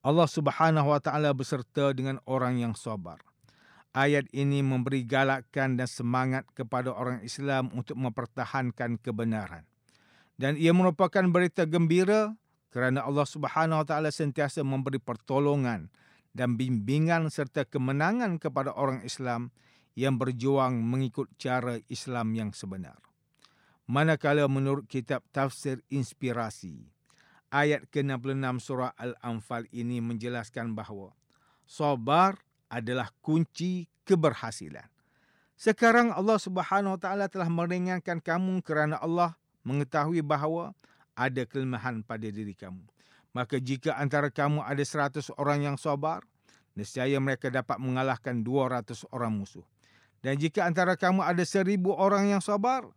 Allah Subhanahu Wa Taala berserta dengan orang yang sabar. Ayat ini memberi galakan dan semangat kepada orang Islam untuk mempertahankan kebenaran. Dan ia merupakan berita gembira kerana Allah Subhanahu Wa Taala sentiasa memberi pertolongan dan bimbingan serta kemenangan kepada orang Islam yang berjuang mengikut cara Islam yang sebenar. Manakala menurut kitab Tafsir Inspirasi ayat ke 66 surah Al-Anfal ini menjelaskan bahawa sabar adalah kunci keberhasilan. Sekarang Allah Subhanahu Wa Taala telah meringankan kamu kerana Allah mengetahui bahawa ada kelemahan pada diri kamu. Maka jika antara kamu ada seratus orang yang sabar, nescaya mereka dapat mengalahkan dua ratus orang musuh. Dan jika antara kamu ada seribu orang yang sabar,